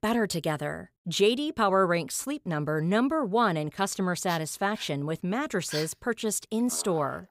better together. JD Power ranks Sleep Number number one in customer satisfaction with mattresses purchased in store.